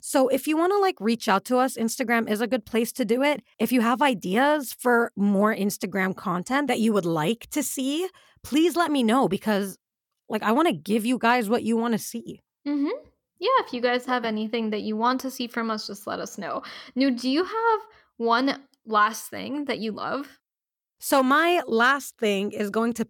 so if you want to like reach out to us instagram is a good place to do it if you have ideas for more instagram content that you would like to see please let me know because like i want to give you guys what you want to see hmm yeah if you guys have anything that you want to see from us just let us know new do you have one last thing that you love so, my last thing is going to